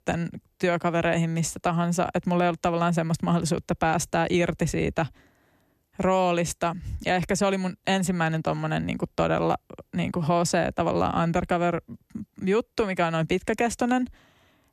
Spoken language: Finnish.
työkavereihin missä tahansa. Että mulla ei ollut tavallaan semmoista mahdollisuutta päästää irti siitä, roolista. Ja ehkä se oli mun ensimmäinen tommonen niin kuin todella niin kuin HC tavallaan undercover juttu, mikä on noin pitkäkestoinen.